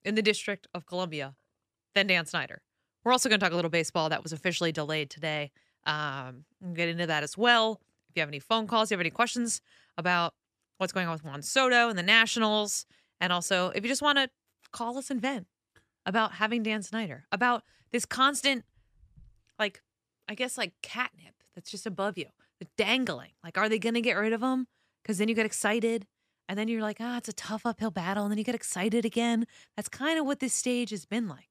in the District of Columbia than Dan Snyder? We're also going to talk a little baseball that was officially delayed today. Um, we'll get into that as well. If you have any phone calls, if you have any questions about what's going on with Juan Soto and the Nationals, and also if you just want to. Call us and vent about having Dan Snyder, about this constant, like, I guess, like catnip that's just above you, the dangling. Like, are they going to get rid of him? Because then you get excited. And then you're like, ah, oh, it's a tough uphill battle. And then you get excited again. That's kind of what this stage has been